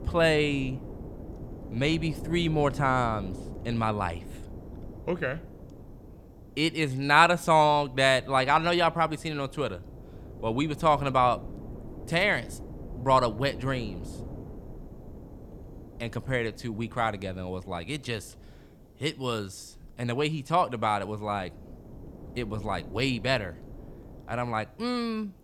play maybe three more times. In my life. Okay. It is not a song that, like, I know y'all probably seen it on Twitter, but we were talking about Terrence brought up Wet Dreams and compared it to We Cry Together and it was like, it just, it was, and the way he talked about it was like, it was like way better. And I'm like, mm,